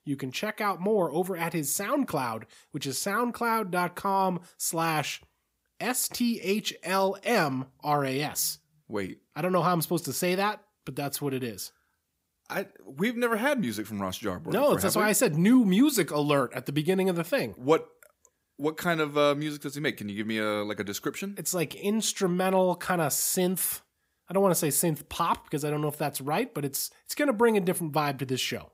you can check out more over at his SoundCloud, which is soundcloud.com slash S T H L M R A S. Wait. I don't know how I'm supposed to say that, but that's what it is. I we've never had music from Ross Jarborg. No, that's why we? I said new music alert at the beginning of the thing. What what kind of uh, music does he make? Can you give me a like a description? It's like instrumental kind of synth. I don't want to say synth pop because I don't know if that's right, but it's it's going to bring a different vibe to this show.